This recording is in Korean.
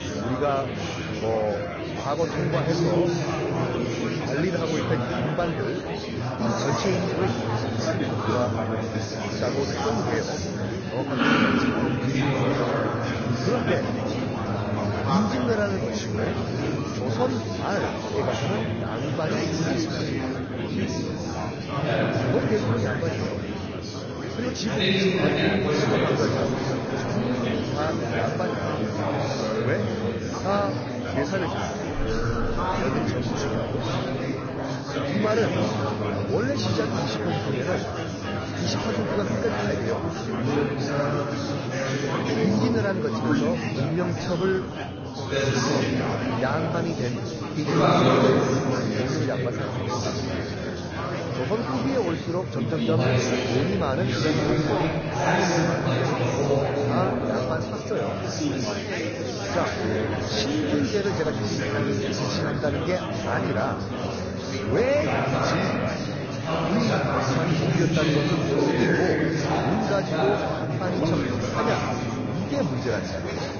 우리가, 뭐 과거 통과해서 관리를 하고 있던 양반들 이 전체 인구의 20% 정도가 됐다고 추정이 돼요 정확한 통계는 없지만 그런데 임진왜란을 거치고 조선 말에 가서는 양반이 80% 거의 대부분이 양반이에요 그리고 지금은 다시 한번 강조하지만 전 국민이 다 양반이죠 왜다 제사를 지내잖아요? 며느리 전부 치게 하고. 이 말은 원래 시작이 20%면은 20%가 끝까지 가야 돼요. 임진왜란 거치면서 공명첩을 사서 양반이 된 케이스도 있었겠고, 돈으로 양반 샀죠. 조선 후기에 올수록 점점점 돈이 많은 이런 노비들, 쌍놈들 많이 등장했거든요. 다 양반 샀어요. 자. 신분제를 제가 지, 이 지지한다는 게 아니라 왜 굳이 우리 조상이 노비였다는 것을 숨기고 돈 가지고 양반인 척 하냐 이게 문제란는거 아니에요.